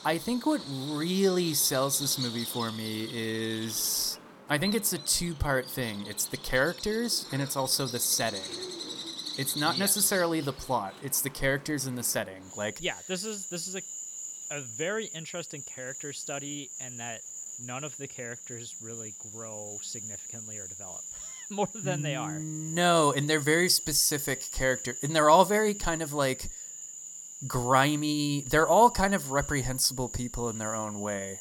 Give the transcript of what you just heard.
I think what really sells this movie for me is I think it's a two-part thing. It's the characters and it's also the setting. It's not yeah. necessarily the plot. It's the characters and the setting. Like Yeah, this is this is a a very interesting character study and that None of the characters really grow significantly or develop more than they are. No, and they're very specific characters. And they're all very kind of like grimy. They're all kind of reprehensible people in their own way,